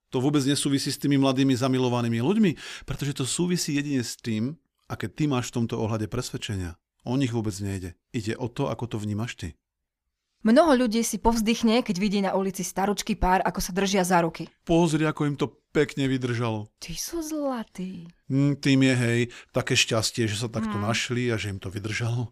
To vôbec nesúvisí s tými mladými zamilovanými ľuďmi, pretože to súvisí jedine s tým, aké ty máš v tomto ohľade presvedčenia. O nich vôbec nejde. Ide o to, ako to vnímaš ty. Mnoho ľudí si povzdychne, keď vidí na ulici starúčky pár, ako sa držia za ruky. Pozri, ako im to pekne vydržalo. Ty sú zlatí. Tým je hej také šťastie, že sa takto mm. našli a že im to vydržalo.